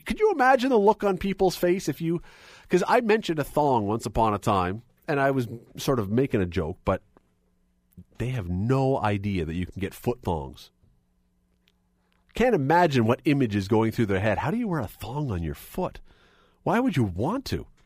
Could you imagine the look on people's face if you, because I mentioned a thong once upon a time, and I was sort of making a joke, but. They have no idea that you can get foot thongs. Can't imagine what image is going through their head. How do you wear a thong on your foot? Why would you want to?